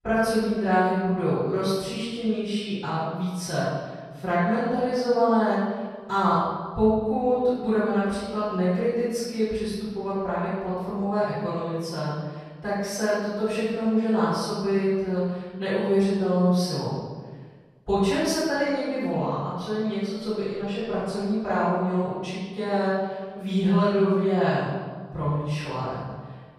pracovní dráhy budou roztříštěnější a více fragmentarizované. A pokud budeme například nekriticky přistupovat právě k platformové ekonomice, tak se toto všechno může násobit neuvěřitelnou silou. Po čem se tady někdy volá, a co je něco, co by i naše pracovní právo mělo určitě výhledově promýšlet,